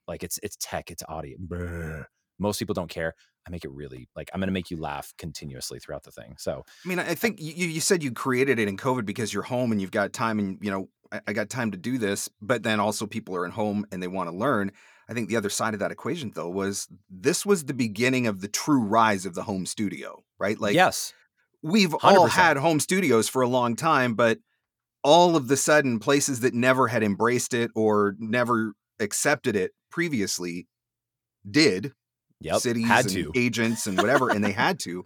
Like it's it's tech. It's audio. Blah. Most people don't care. I make it really like I'm going to make you laugh continuously throughout the thing. So, I mean, I think you, you said you created it in COVID because you're home and you've got time and, you know, I, I got time to do this, but then also people are in home and they want to learn. I think the other side of that equation though was this was the beginning of the true rise of the home studio, right? Like, yes, we've 100%. all had home studios for a long time, but all of the sudden, places that never had embraced it or never accepted it previously did. Yeah, had and to agents and whatever, and they had to,